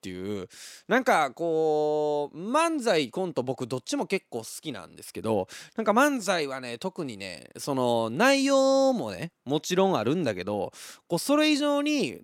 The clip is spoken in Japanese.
いうなんかこう漫才コント僕どっちも結構好きなんですけどなんか漫才はね特にねその内容もねもちろんあるんだけどこうそれ以上に